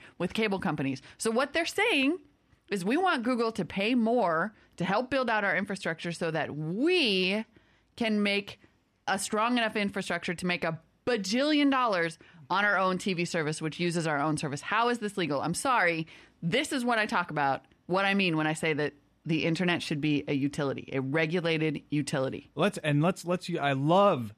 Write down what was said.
with cable companies. So what they're saying is we want Google to pay more to help build out our infrastructure so that we can make a strong enough infrastructure to make a bajillion dollars on our own TV service, which uses our own service. How is this legal? I'm sorry. This is what I talk about, what I mean when I say that the internet should be a utility, a regulated utility. Let's, and let's, let's, you, I love,